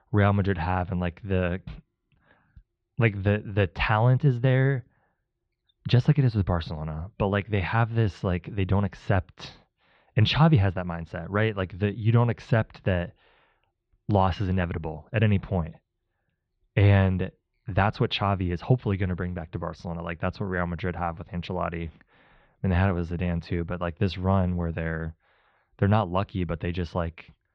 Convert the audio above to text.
Real Madrid have and like the, like the the talent is there, just like it is with Barcelona. But like they have this like they don't accept, and Xavi has that mindset, right? Like the you don't accept that loss is inevitable at any point, and that's what Xavi is hopefully going to bring back to Barcelona. Like that's what Real Madrid have with Ancelotti, and they had it with Zidane too. But like this run where they're they're not lucky, but they just like.